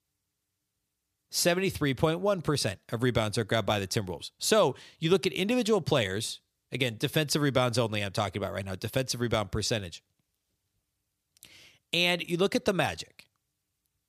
73.1% of rebounds are grabbed by the Timberwolves. So you look at individual players, again, defensive rebounds only, I'm talking about right now, defensive rebound percentage. And you look at the Magic.